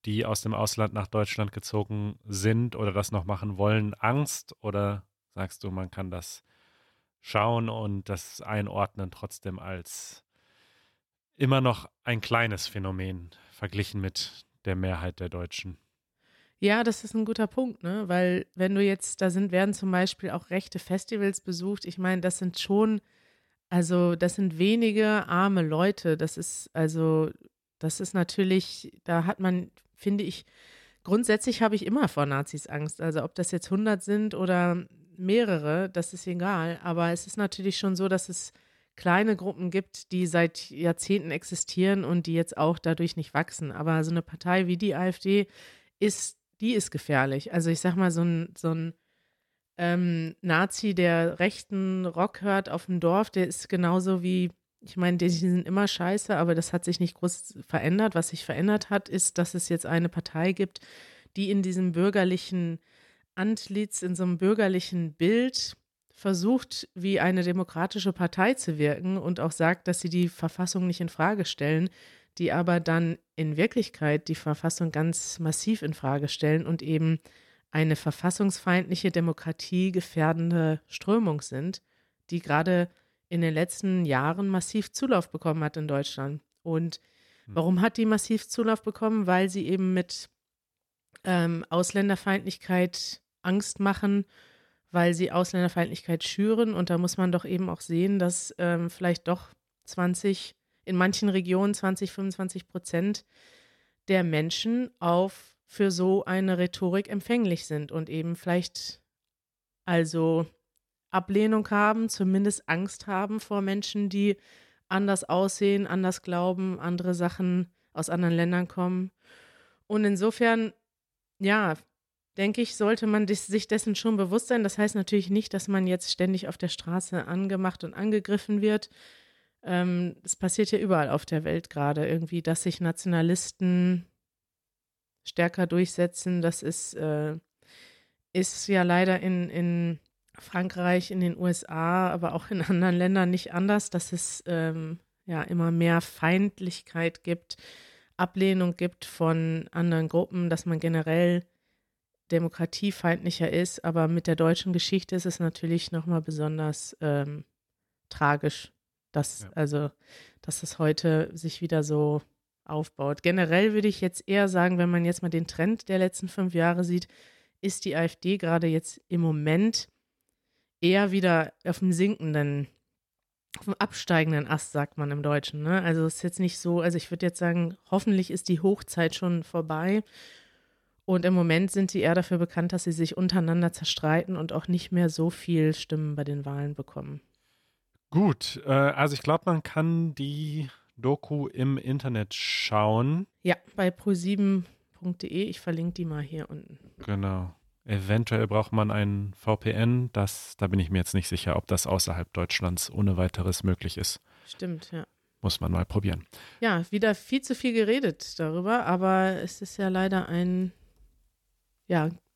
die aus dem Ausland nach Deutschland gezogen sind oder das noch machen wollen, Angst oder … Sagst du, man kann das schauen und das einordnen trotzdem als immer noch ein kleines Phänomen verglichen mit der Mehrheit der Deutschen? Ja, das ist ein guter Punkt, ne? Weil wenn du jetzt, da sind, werden zum Beispiel auch rechte Festivals besucht. Ich meine, das sind schon, also das sind wenige arme Leute. Das ist, also das ist natürlich, da hat man, finde ich, grundsätzlich habe ich immer vor Nazis Angst. Also ob das jetzt 100 sind oder  mehrere, das ist egal, aber es ist natürlich schon so, dass es kleine Gruppen gibt, die seit Jahrzehnten existieren und die jetzt auch dadurch nicht wachsen. Aber so eine Partei wie die AfD ist, die ist gefährlich. Also ich sag mal, so ein, so ein ähm, Nazi, der rechten Rock hört auf dem Dorf, der ist genauso wie, ich meine, die sind immer scheiße, aber das hat sich nicht groß verändert. Was sich verändert hat, ist, dass es jetzt eine Partei gibt, die in diesem bürgerlichen Antlitz in so einem bürgerlichen Bild versucht, wie eine demokratische Partei zu wirken und auch sagt, dass sie die Verfassung nicht in Frage stellen, die aber dann in Wirklichkeit die Verfassung ganz massiv in Frage stellen und eben eine verfassungsfeindliche Demokratie gefährdende Strömung sind, die gerade in den letzten Jahren massiv Zulauf bekommen hat in Deutschland. Und warum hat die massiv Zulauf bekommen? Weil sie eben mit ähm, Ausländerfeindlichkeit Angst machen, weil sie Ausländerfeindlichkeit schüren. Und da muss man doch eben auch sehen, dass ähm, vielleicht doch 20, in manchen Regionen 20, 25 Prozent der Menschen auf für so eine Rhetorik empfänglich sind und eben vielleicht also Ablehnung haben, zumindest Angst haben vor Menschen, die anders aussehen, anders glauben, andere Sachen aus anderen Ländern kommen. Und insofern, ja denke ich, sollte man des, sich dessen schon bewusst sein. Das heißt natürlich nicht, dass man jetzt ständig auf der Straße angemacht und angegriffen wird. Es ähm, passiert ja überall auf der Welt gerade irgendwie, dass sich Nationalisten stärker durchsetzen. Das ist, äh, ist ja leider in, in Frankreich, in den USA, aber auch in anderen Ländern nicht anders, dass es ähm, ja immer mehr Feindlichkeit gibt, Ablehnung gibt von anderen Gruppen, dass man generell Demokratiefeindlicher ist, aber mit der deutschen Geschichte ist es natürlich nochmal besonders ähm, tragisch, dass ja. also, dass das heute sich wieder so aufbaut. Generell würde ich jetzt eher sagen, wenn man jetzt mal den Trend der letzten fünf Jahre sieht, ist die AfD gerade jetzt im Moment eher wieder auf dem sinkenden, auf dem absteigenden Ast, sagt man im Deutschen. Ne? Also es ist jetzt nicht so, also ich würde jetzt sagen, hoffentlich ist die Hochzeit schon vorbei. Und im Moment sind sie eher dafür bekannt, dass sie sich untereinander zerstreiten und auch nicht mehr so viel Stimmen bei den Wahlen bekommen. Gut, also ich glaube, man kann die Doku im Internet schauen. Ja, bei pro7.de, ich verlinke die mal hier unten. Genau, eventuell braucht man ein VPN, das, da bin ich mir jetzt nicht sicher, ob das außerhalb Deutschlands ohne weiteres möglich ist. Stimmt, ja. Muss man mal probieren. Ja, wieder viel zu viel geredet darüber, aber es ist ja leider ein … Ja,